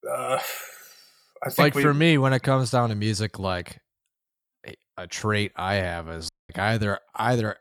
uh, I think. Like we- for me, when it comes down to music, like a, a trait I have is like either either